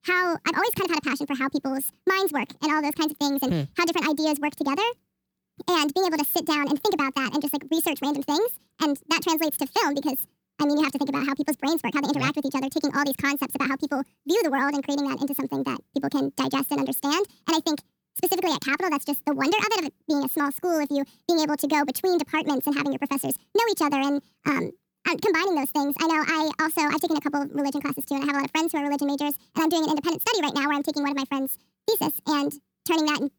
how I've always kind of had a passion for how people's minds work and all those kinds of things and Hmm. how different ideas work together and being able to sit down and think about that and just like research random things. And that translates to film because, I mean, you have to think about how people's brains work, how they interact yeah. with each other, taking all these concepts about how people view the world and creating that into something that people can digest and understand. And I think, specifically at Capital, that's just the wonder of it of it being a small school, of you being able to go between departments and having your professors know each other and. Um, I'm combining those things, I know I also, I've taken a couple of religion classes too, and I have a lot of friends who are religion majors, and I'm doing an independent study right now where I'm taking one of my friend's thesis and turning that and